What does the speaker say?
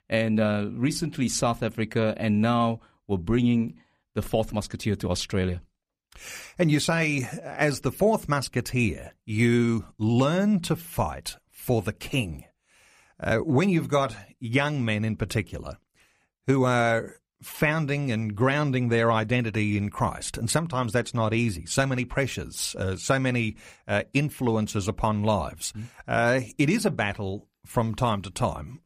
and uh, recently South Africa, and now we're bringing the fourth musketeer to Australia. And you say, as the fourth musketeer, you learn to fight for the king. Uh, when you've got young men in particular who are. Founding and grounding their identity in Christ. And sometimes that's not easy. So many pressures, uh, so many uh, influences upon lives. Uh, it is a battle from time to time